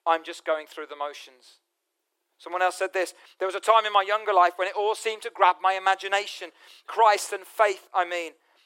I'm just going through the motions. Someone else said this there was a time in my younger life when it all seemed to grab my imagination. Christ and faith, I mean.